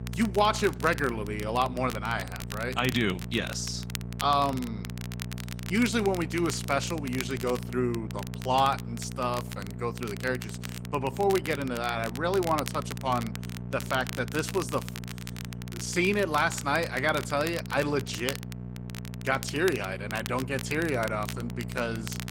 you watch it regularly a lot more than I have, right? I do, yes. Um, usually when we do a special, we usually go through the plot and stuff, and go through the characters. But before we get into that, I really want to touch upon the fact that this was the f- seeing it last night. I got to tell you, I legit got teary eyed, and I don't get teary eyed often because,